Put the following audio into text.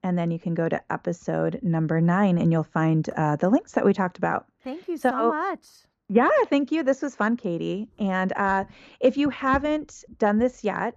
and then you can go to episode number nine and you'll find uh, the links that we talked about thank you so, so much yeah thank you this was fun katie and uh, if you haven't done this yet